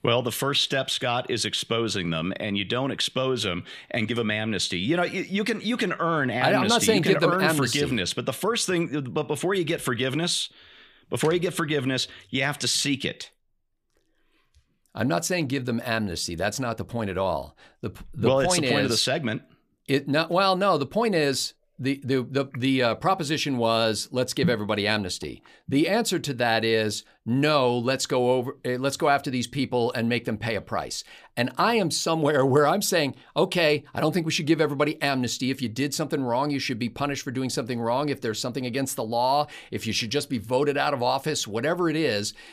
Well, the first step Scott is exposing them and you don't expose them and give them amnesty. You know, you, you can, you can earn amnesty, I, I'm not saying you can give earn them forgiveness, amnesty. but the first thing, but before you get forgiveness, before you get forgiveness, you have to seek it i'm not saying give them amnesty that's not the point at all the, the well, point, it's the point is, of the segment it not, well no the point is the, the, the, the uh, proposition was let's give everybody amnesty the answer to that is no let's go over let's go after these people and make them pay a price and i am somewhere where i'm saying okay i don't think we should give everybody amnesty if you did something wrong you should be punished for doing something wrong if there's something against the law if you should just be voted out of office whatever it is